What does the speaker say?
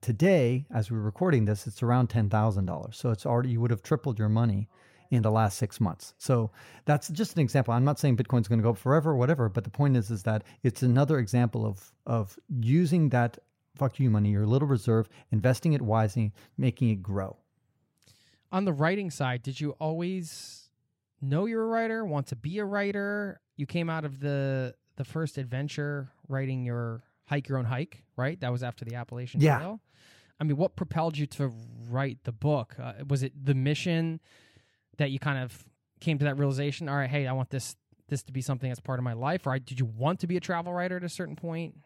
today, as we're recording this, it's around ten thousand dollars. So it's already you would have tripled your money in the last six months. So that's just an example. I'm not saying Bitcoin's gonna go up forever or whatever, but the point is is that it's another example of of using that fuck you money, your little reserve, investing it wisely, making it grow. On the writing side, did you always know you're a writer, want to be a writer? You came out of the the first adventure writing your Hike your own hike, right? That was after the Appalachian Trail. Yeah. I mean, what propelled you to write the book? Uh, was it the mission that you kind of came to that realization? All right, hey, I want this this to be something that's part of my life. Or did you want to be a travel writer at a certain point?